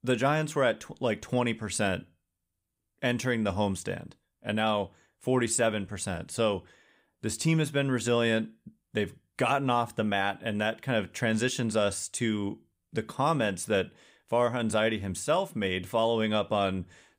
the Giants were at tw- like 20%. Entering the homestand and now 47%. So this team has been resilient. They've gotten off the mat, and that kind of transitions us to the comments that Farhan Zaidi himself made, following up on